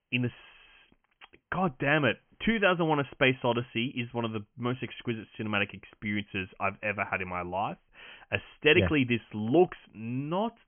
in a s- God damn it. 2001 A Space Odyssey is one of the most exquisite cinematic experiences I've ever had in my life. Aesthetically, yes. this looks not